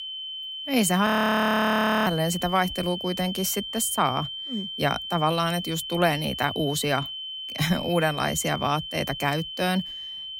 Ei se haittaa, tälleen sitä vaihtelua kuitenkin sitten saa. Mm. Ja tavallaan, että just tulee niitä uusia uudenlaisia vaatteita käyttöön.